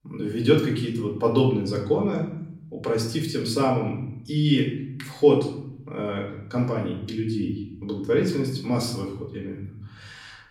введет какие-то вот подобные законы, упростив тем самым и вход... Компаний и людей в благотворительность, массовый вход, я имею в виду.